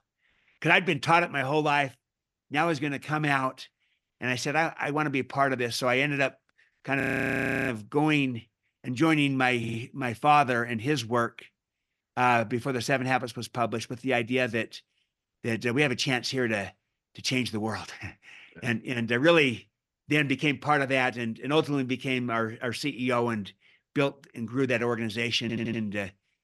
I'd been taught it my whole life. Now it's going to come out, and I said I, I want to be a part of this. So I ended up kind of going and joining my my father and his work uh, before the Seven Habits was published, with the idea that that uh, we have a chance here to to change the world, okay. and and I uh, really then became part of that, and and ultimately became our our CEO and built and grew that organization to